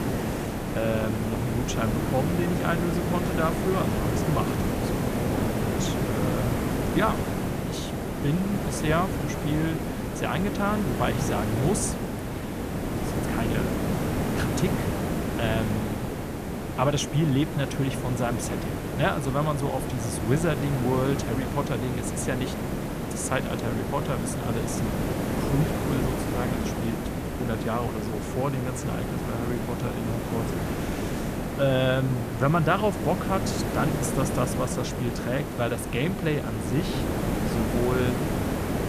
ähm, noch einen Gutschein bekommen, den ich einlösen konnte dafür. Also habe ich es gemacht. So und ähm, ja, ich bin bisher vom Spiel sehr angetan, wobei ich sagen muss, ist jetzt keine Kritik, ähm, aber das Spiel lebt natürlich von seinem Setting. Ne? Also, wenn man so auf dieses Wizarding World, Harry Potter Ding, es ist ja nicht das Zeitalter Harry Potter, wissen alle, ist ein Prequel sozusagen, also spielt 100 Jahre oder so vor den ganzen Ereignissen bei Harry Potter in Hogwarts. Ähm, wenn man darauf Bock hat, dann ist das das, was das Spiel trägt, weil das Gameplay an sich. Sowohl